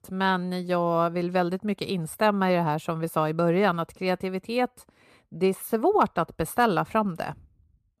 men jag vill väldigt mycket instämma i det här som vi sa i början, att kreativitet, det är svårt att beställa fram det.